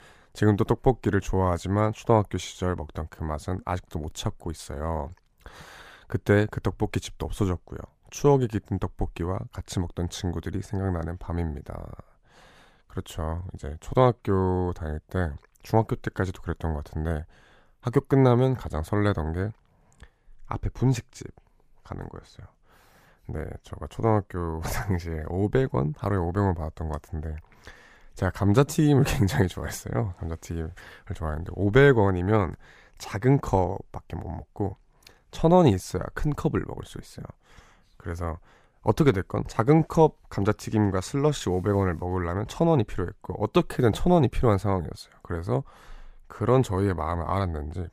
지금도 떡볶이를 좋아하지만 초등학교 시절 먹던 그 맛은 아직도 못 찾고 있어요. 그때 그 떡볶이 집도 없어졌고요. 추억이 깃든 떡볶이와 같이 먹던 친구들이 생각나는 밤입니다 그렇죠 이제 초등학교 다닐 때 중학교 때까지도 그랬던 것 같은데 학교 끝나면 가장 설레던 게 앞에 분식집 가는 거였어요 근데 제가 초등학교 당시에 500원 하루에 500원 받았던 것 같은데 제가 감자튀김을 굉장히 좋아했어요 감자튀김을 좋아하는데 500원이면 작은 컵밖에 못 먹고 천 원이 있어야 큰 컵을 먹을 수 있어요 그래서, 어떻게 됐건, 작은 컵 감자튀김과 슬러시 500원을 먹으려면 1000원이 필요했고, 어떻게든 1000원이 필요한 상황이었어요. 그래서, 그런 저희의 마음을 알았는지,